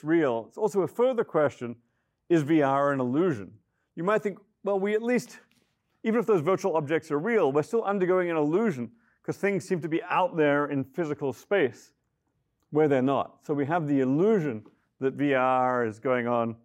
real? It's also a further question: Is VR an illusion? You might think, well, we at least even if those virtual objects are real, we're still undergoing an illusion because things seem to be out there in physical space where they're not. So we have the illusion that VR is going on